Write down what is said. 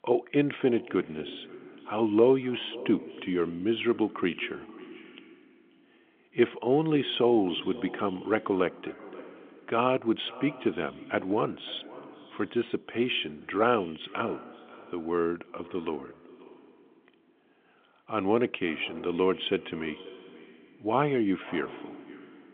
O oh, infinite goodness, how low you stoop to your miserable creature! If only souls would become recollected, God would speak to them at once, for dissipation drowns out. The Word of the Lord. On one occasion, the Lord said to me, Why are you fearful?